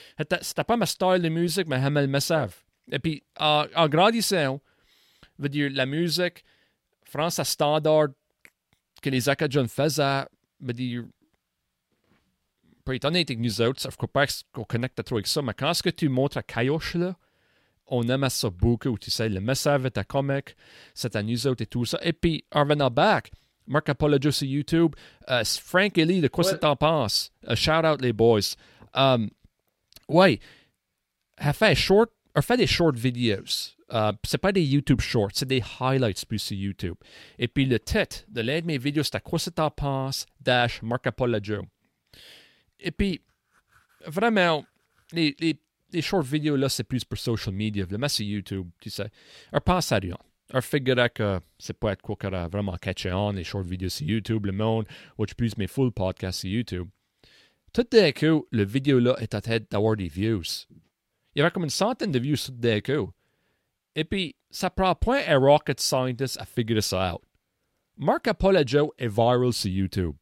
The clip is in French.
c'est pas ma style de musique, mais aime le message. Et puis, en, en grandissant, veut dire, la musique, France à standard, que les acadiens faisaient, je il y a tant de news-out, il ne qu'on connecte trop avec ça, mais quand est-ce que tu montres la caillouche-là, on aime book ou tu sais, le message avec ta comique, c'est ta news-out et tout ça. Et puis, revenons back, Marc-Apollo Joe sur YouTube, c'est de quoi tu t'en penses Shout-out les boys. ouais elle fait des short vidéos Ce pas des YouTube shorts, c'est des highlights plus sur YouTube. Et puis le titre de l'un de mes vidéos, c'est « Quoi tu t'en penses dash Marc-Apollo Joe. Et puis, vraiment, les les, les short vidéos là, c'est plus pour social media, vraiment c'est YouTube, tu sais. Elle pense à rien. Elle figure que c'est pas être quoi qu'elle a vraiment catché en, les short vidéos sur YouTube, le monde, ou plus mes full podcasts sur YouTube. Tout d'un coup, le vidéo là est atteint tête d'avoir des views. Il y avait comme une centaine de views tout d'un coup. Et puis, ça prend point un rocket scientist à figure ça out. Marc Apollo Joe est viral sur